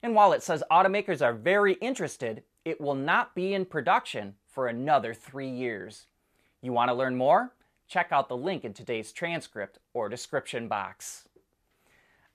and while it says automakers are very interested, it will not be in production for another three years. You want to learn more? Check out the link in today's transcript or description box.